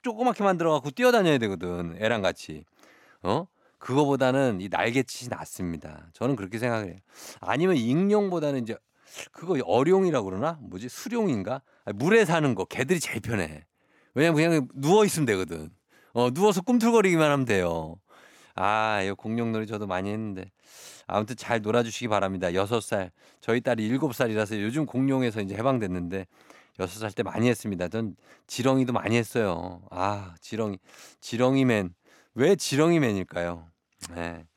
만들어갖고 뛰어 다녀야 되거든 애랑 같이 어 그거보다는 이 날개짓이 낫습니다 저는 그렇게 생각해요 아니면 익룡 보다는 이제 그거 어룡이라고 그러나 뭐지 수룡인가 아니, 물에 사는 거 개들이 제일 편해 왜냐면 그냥 누워 있으면 되거든 어, 누워서 꿈틀거리기만 하면 돼요 아이거 공룡놀이 저도 많이 했는데 아무튼 잘 놀아주시기 바랍니다 여섯 살 저희 딸이 일곱 살이라서 요즘 공룡에서 이제 해방됐는데 여섯 살때 많이 했습니다 전 지렁이도 많이 했어요 아 지렁이 지렁이맨 왜 지렁이맨일까요 네